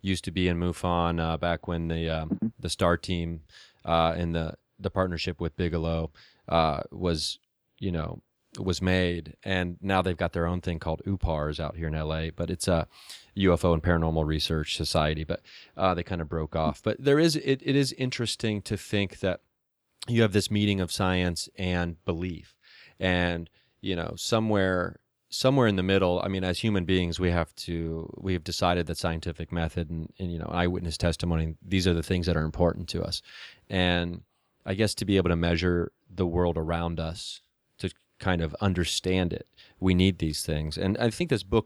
used to be in MUFON, uh, back when the um, the star team uh in the the partnership with bigelow uh was you know was made, and now they've got their own thing called UPARS out here in LA, but it's a UFO and Paranormal Research Society. But uh, they kind of broke off. But there is, it, it is interesting to think that you have this meeting of science and belief. And, you know, somewhere, somewhere in the middle, I mean, as human beings, we have to, we have decided that scientific method and, and you know, eyewitness testimony, these are the things that are important to us. And I guess to be able to measure the world around us kind of understand it we need these things and i think this